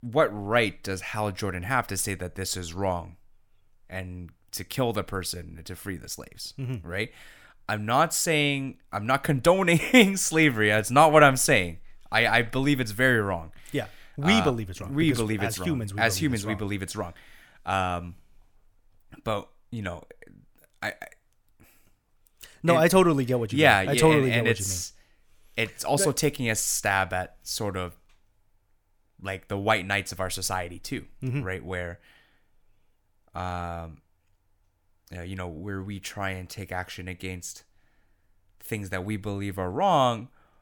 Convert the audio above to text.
what right does Hal Jordan have to say that this is wrong and to kill the person and to free the slaves? Mm-hmm. Right? I'm not saying, I'm not condoning slavery. That's not what I'm saying. I, I believe it's very wrong. Yeah. We uh, believe it's wrong. We believe, we, it's, wrong. Humans, we believe humans, it's wrong. As humans, we believe it's wrong. Um, But, you know, I. I and, no, I totally get what you're saying. Yeah, mean. I totally and, and get what it's, you And it's also but, taking a stab at sort of like the white knights of our society too mm-hmm. right where um you know where we try and take action against things that we believe are wrong